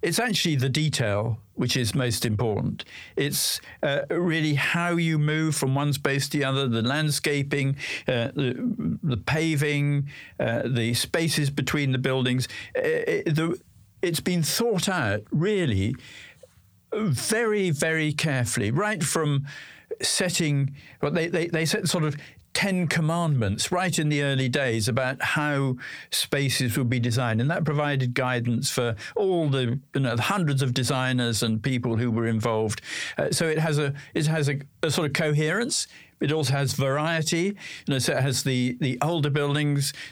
it's actually the detail which is most important. It's uh, really how you move from one space to the other, the landscaping, uh, the, the paving, uh, the spaces between the buildings. It, it, the, it's been thought out really very, very carefully, right from setting, but well, they, they, they set sort of Ten Commandments, right in the early days, about how spaces would be designed, and that provided guidance for all the you know, hundreds of designers and people who were involved. Uh, so it has a it has a, a sort of coherence. It also has variety. You know, so it has the the older buildings,